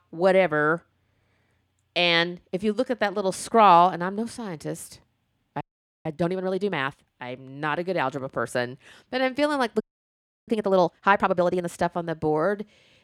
whatever. And if you look at that little scrawl, and I'm no scientist, I don't even really do math. I'm not a good algebra person, but I'm feeling like looking at the little high probability and the stuff on the board,